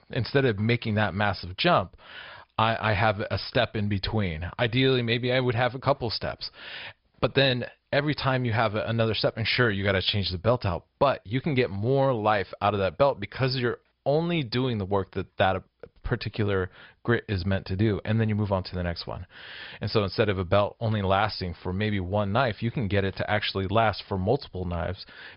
instead of making that massive jump. I have a step in between. Ideally, maybe I would have a couple steps, but then every time you have another step, and sure, you got to change the belt out, but you can get more life out of that belt because you're only doing the work that that particular grit is meant to do. And then you move on to the next one. And so instead of a belt only lasting for maybe one knife, you can get it to actually last for multiple knives